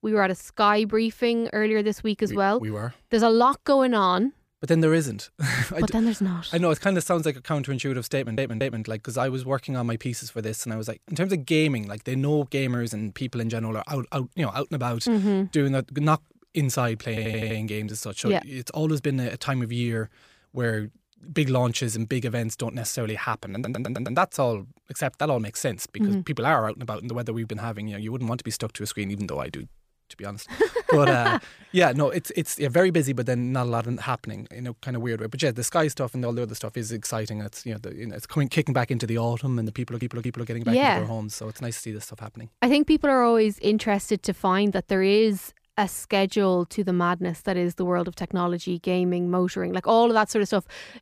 We were at a Sky briefing earlier this week as we, well. We were. There's a lot going on. But then there isn't. But d- then there's not. I know it kind of sounds like a counterintuitive statement. Like, because I was working on my pieces for this, and I was like, in terms of gaming, like they know gamers and people in general are out, out, you know, out and about, mm-hmm. doing that, not inside playing games and such. So yeah. it's always been a, a time of year where. Big launches and big events don't necessarily happen, and that's all. Except that all makes sense because mm-hmm. people are out and about, in the weather we've been having. You know, you wouldn't want to be stuck to a screen, even though I do, to be honest. But uh, yeah, no, it's it's yeah, very busy, but then not a lot of happening in a kind of weird way. But yeah, the sky stuff and all the other stuff is exciting. It's you know, the, you know it's coming kicking back into the autumn, and the people are getting back yeah. into their homes. So it's nice to see this stuff happening. I think people are always interested to find that there is a schedule to the madness that is the world of technology, gaming, motoring, like all of that sort of stuff.